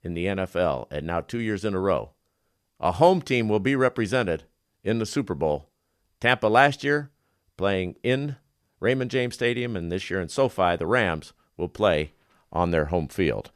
in the NFL, and now two years in a row, a home team will be represented in the Super Bowl. Tampa last year playing in Raymond James Stadium, and this year in SoFi, the Rams will play on their home field.